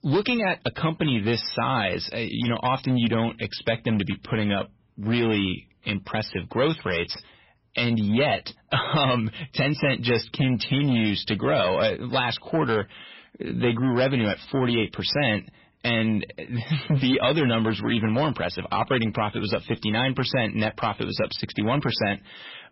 looking at a company this size, you know, often you don't expect them to be putting up really impressive growth rates, and yet um, Tencent just continues to grow. Uh, last quarter, they grew revenue at forty-eight percent. And the other numbers were even more impressive. Operating profit was up 59 percent. Net profit was up 61 percent.